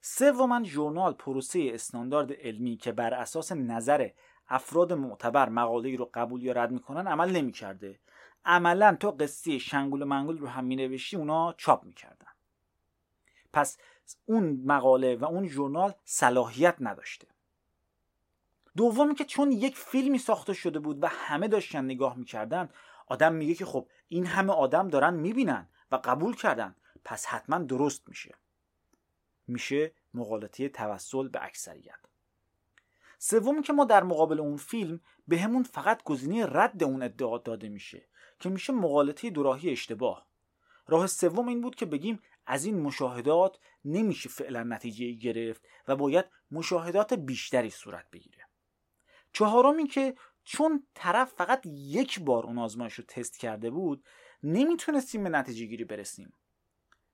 سه و من جورنال پروسه استاندارد علمی که بر اساس نظر افراد معتبر مقاله رو قبول یا رد میکنن عمل نمیکرده عملا تو قصی شنگول و منگول رو هم مینوشتی اونا چاپ میکردن پس اون مقاله و اون ژورنال صلاحیت نداشته دوم که چون یک فیلمی ساخته شده بود و همه داشتن نگاه میکردن آدم میگه که خب این همه آدم دارن میبینن و قبول کردن پس حتما درست میشه میشه مقالطه توسل به اکثریت سوم که ما در مقابل اون فیلم به همون فقط گزینه رد اون ادعا داده میشه که میشه مقالطه دوراهی اشتباه راه سوم این بود که بگیم از این مشاهدات نمیشه فعلا نتیجه گرفت و باید مشاهدات بیشتری صورت بگیره چهارم که چون طرف فقط یک بار اون آزمایش رو تست کرده بود نمیتونستیم به نتیجه گیری برسیم